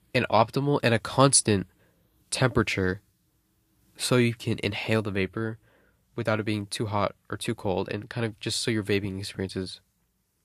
an optimal and a constant temperature so you can inhale the vapor without it being too hot or too cold and kind of just so your vaping experiences